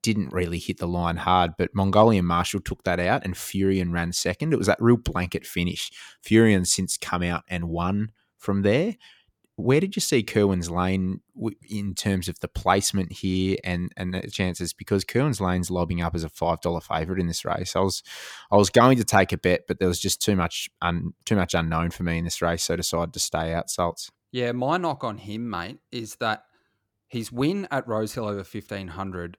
didn't really hit the line hard. But Mongolian Marshall took that out and Furion ran second. It was that real blanket finish. Furion's since come out and won from there. Where did you see Kerwin's Lane in terms of the placement here and, and the chances? Because Kerwin's Lane's lobbing up as a five dollar favorite in this race, I was, I was going to take a bet, but there was just too much, un, too much unknown for me in this race, so I decided to stay out. Salts. So yeah, my knock on him, mate, is that his win at Rosehill over 1500